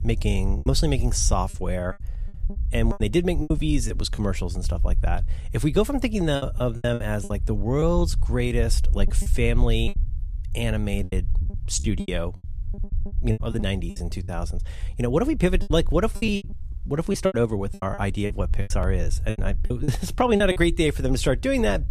making mostly making software and when they did make movies it was commercials and stuff like that. If we go from thinking the, of them as like the world's greatest like family animated studio you know of the 90s and 2000s. You know, what if we pivot like what if we what if we start over with our idea of what Pixar is? And I it's probably not a great day for them to start doing that,